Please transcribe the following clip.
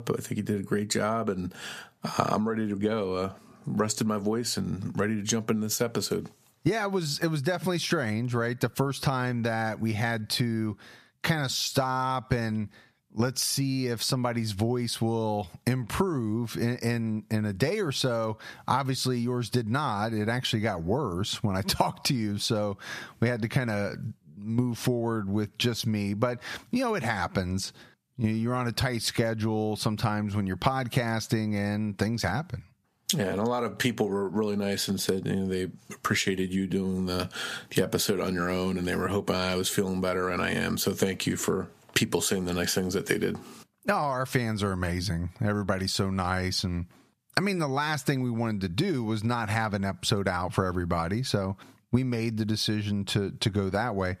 I think you did a great job, and I'm ready to go. Uh, rested my voice and ready to jump into this episode. Yeah, it was. It was definitely strange, right? The first time that we had to kind of stop and. Let's see if somebody's voice will improve in, in in a day or so. Obviously, yours did not. It actually got worse when I talked to you, so we had to kind of move forward with just me. But you know, it happens. You know, you're on a tight schedule sometimes when you're podcasting, and things happen. Yeah, and a lot of people were really nice and said you know, they appreciated you doing the the episode on your own, and they were hoping I was feeling better, and I am. So thank you for people saying the nice things that they did oh our fans are amazing everybody's so nice and i mean the last thing we wanted to do was not have an episode out for everybody so we made the decision to to go that way